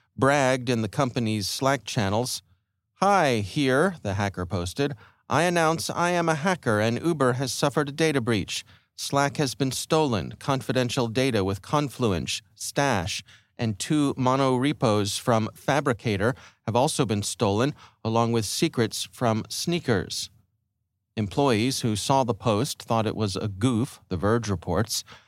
bragged in the company's Slack channels. Hi, here, the hacker posted. I announce I am a hacker and Uber has suffered a data breach. Slack has been stolen. Confidential data with Confluence, Stash, and two mono repos from Fabricator have also been stolen, along with secrets from Sneakers. Employees who saw the post thought it was a goof, The Verge reports,